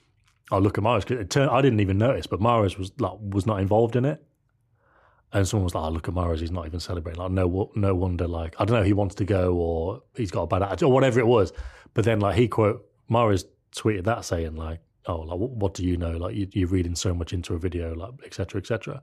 oh look at it turned I didn't even notice but Mares was like was not involved in it and someone was like I oh, look at Mahrez he's not even celebrating like no, no wonder like I don't know he wants to go or he's got a bad attitude or whatever it was but then, like he quote, Maris tweeted that saying, "Like, oh, like, what, what do you know? Like, you, you're reading so much into a video, like, et cetera. Et cetera.